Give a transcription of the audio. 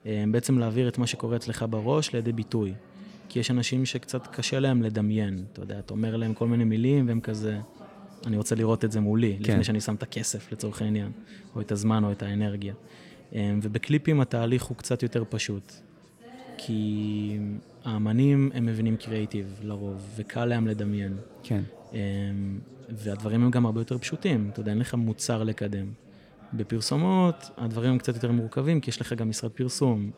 um, בעצם להעביר את מה שקורה אצלך בראש לידי ביטוי. כי יש אנשים שקצת קשה להם לדמיין, אתה יודע, אתה אומר להם כל מיני מילים, והם כזה, אני רוצה לראות את זה מולי, כן. לפני שאני שם את הכסף לצורך העניין, או את הזמן או את האנרגיה. ובקליפים התהליך הוא קצת יותר פשוט, כי האמנים, הם מבינים קריאיטיב לרוב, וקל להם לדמיין. כן. והדברים הם גם הרבה יותר פשוטים, אתה יודע, אין לך מוצר לקדם. בפרסומות הדברים הם קצת יותר מורכבים, כי יש לך גם משרד פרסום,